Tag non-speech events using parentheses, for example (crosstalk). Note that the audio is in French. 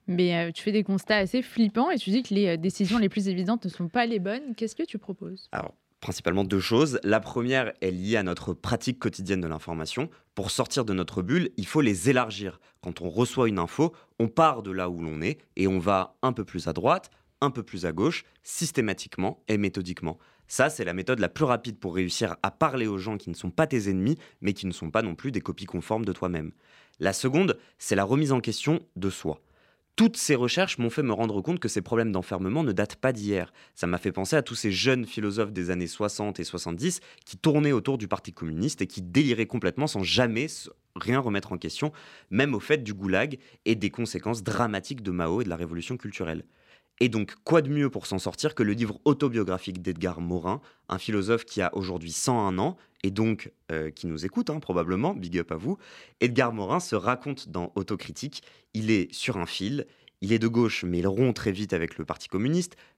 Mais euh, tu fais des constats assez flippants et tu dis que les décisions (laughs) les plus évidentes ne sont pas les bonnes. Qu'est-ce que tu proposes Alors, principalement deux choses. La première est liée à notre pratique quotidienne de l'information. Pour sortir de notre bulle, il faut les élargir. Quand on reçoit une info, on part de là où l'on est et on va un peu plus à droite, un peu plus à gauche, systématiquement et méthodiquement. Ça, c'est la méthode la plus rapide pour réussir à parler aux gens qui ne sont pas tes ennemis, mais qui ne sont pas non plus des copies conformes de toi-même. La seconde, c'est la remise en question de soi. Toutes ces recherches m'ont fait me rendre compte que ces problèmes d'enfermement ne datent pas d'hier. Ça m'a fait penser à tous ces jeunes philosophes des années 60 et 70 qui tournaient autour du Parti communiste et qui déliraient complètement sans jamais rien remettre en question, même au fait du goulag et des conséquences dramatiques de Mao et de la Révolution culturelle. Et donc, quoi de mieux pour s'en sortir que le livre autobiographique d'Edgar Morin, un philosophe qui a aujourd'hui 101 ans, et donc euh, qui nous écoute hein, probablement, big up à vous. Edgar Morin se raconte dans Autocritique, il est sur un fil, il est de gauche, mais il rompt très vite avec le Parti communiste,